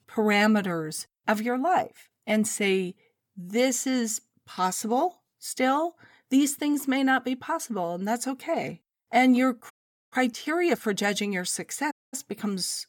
parameters of your life and say, this is possible still. These things may not be possible, and that's okay. And your criteria for judging your success becomes